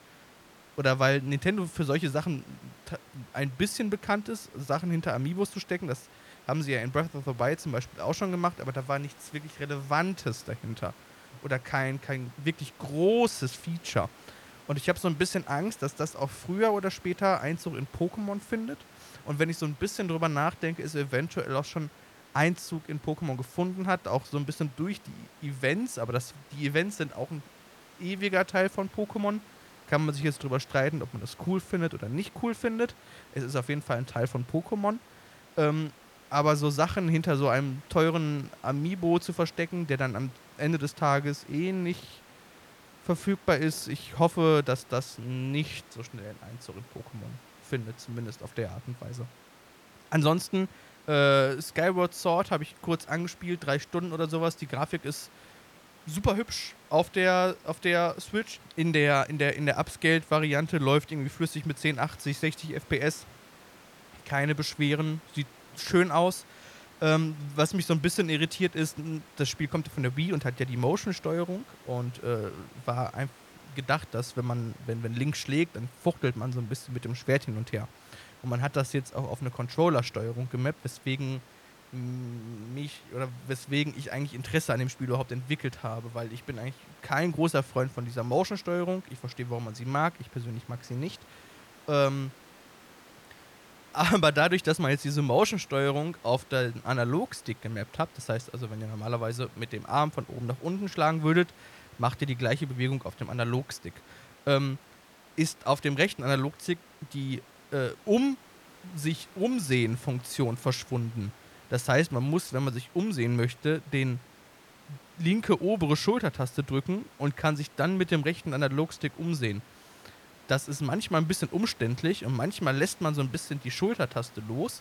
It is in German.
oder weil Nintendo für solche Sachen ta- ein bisschen bekannt ist, Sachen hinter Amiibos zu stecken, das haben sie ja in Breath of the Wild zum Beispiel auch schon gemacht, aber da war nichts wirklich Relevantes dahinter. Oder kein, kein wirklich großes Feature. Und ich habe so ein bisschen Angst, dass das auch früher oder später Einzug in Pokémon findet. Und wenn ich so ein bisschen drüber nachdenke, ist eventuell auch schon. Einzug in Pokémon gefunden hat, auch so ein bisschen durch die Events, aber das, die Events sind auch ein ewiger Teil von Pokémon. Kann man sich jetzt darüber streiten, ob man das cool findet oder nicht cool findet. Es ist auf jeden Fall ein Teil von Pokémon. Ähm, aber so Sachen hinter so einem teuren Amiibo zu verstecken, der dann am Ende des Tages eh nicht verfügbar ist, ich hoffe, dass das nicht so schnell ein Einzug in Pokémon findet, zumindest auf der Art und Weise. Ansonsten äh, Skyward Sword habe ich kurz angespielt, drei Stunden oder sowas. Die Grafik ist super hübsch auf der auf der Switch. In der in der in der Upscaled Variante läuft irgendwie flüssig mit 1080 60 FPS. Keine Beschweren, sieht schön aus. Ähm, was mich so ein bisschen irritiert ist, das Spiel kommt von der Wii und hat ja die Motion Steuerung und äh, war einfach gedacht, dass wenn man, wenn, wenn links schlägt, dann fuchtelt man so ein bisschen mit dem Schwert hin und her. Und man hat das jetzt auch auf eine Controller-Steuerung gemappt, weswegen mich, oder weswegen ich eigentlich Interesse an dem Spiel überhaupt entwickelt habe, weil ich bin eigentlich kein großer Freund von dieser Motion-Steuerung. Ich verstehe, warum man sie mag. Ich persönlich mag sie nicht. Ähm, aber dadurch, dass man jetzt diese Motion Steuerung auf den Analogstick gemappt hat, das heißt also, wenn ihr normalerweise mit dem Arm von oben nach unten schlagen würdet, macht ihr die gleiche Bewegung auf dem Analogstick. Ähm, ist auf dem rechten Analogstick die äh, Um sich umsehen Funktion verschwunden. Das heißt, man muss, wenn man sich umsehen möchte, den linke obere Schultertaste drücken und kann sich dann mit dem rechten Analogstick umsehen. Das ist manchmal ein bisschen umständlich und manchmal lässt man so ein bisschen die Schultertaste los